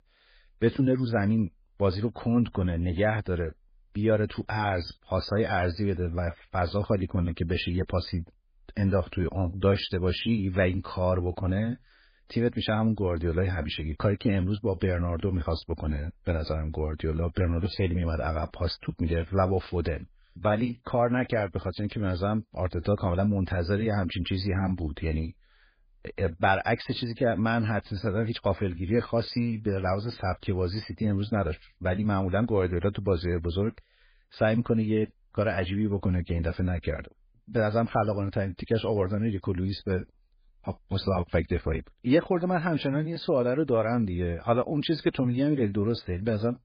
بتونه رو زمین بازی رو کند کنه نگه داره بیاره تو ارز پاسای ارزی بده و فضا خالی کنه که بشه یه پاسی انداخت توی داشته باشی و این کار بکنه تیمت میشه همون گوردیولای همیشگی کاری که امروز با برناردو میخواست بکنه به نظرم گوردیولا. برناردو خیلی میمد پاس توپ می و ولی کار نکرد به خاطر به نظرم آرتتا کاملا منتظر یه همچین چیزی هم بود یعنی برعکس چیزی که من حدس زدم هیچ قافلگیری خاصی به لحاظ سبک بازی سیتی امروز نداشت ولی معمولا گواردیولا تو بازی بزرگ سعی میکنه یه کار عجیبی بکنه که این دفعه نکرد به نظرم خلاقانه تیکش آوردن ریکو لوئیس به پست هافک دفاعی یه خورده من همچنان یه سوال رو دارم دیگه حالا اون چیزی که تو میگی درسته به نظرم